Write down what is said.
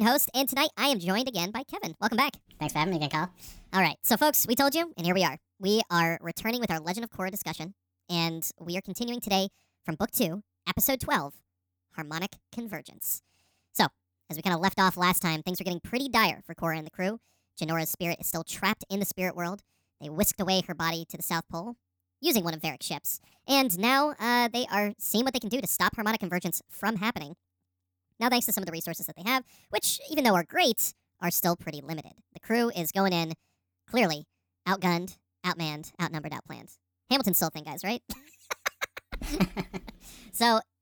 host, and tonight I am joined again by Kevin. Welcome back. Thanks for having me again, Colin. All right, so folks, we told you, and here we are. We are returning with our Legend of Korra discussion, and we are continuing today from Book Two, Episode Twelve, Harmonic. Convergence. So, as we kind of left off last time, things were getting pretty dire for Cora and the crew. Janora's spirit is still trapped in the spirit world. They whisked away her body to the South Pole using one of Varric's ships, and now uh, they are seeing what they can do to stop harmonic convergence from happening. Now, thanks to some of the resources that they have, which even though are great, are still pretty limited. The crew is going in clearly outgunned, outmanned, outnumbered, outplanned. Hamilton's still a thing, guys, right? so,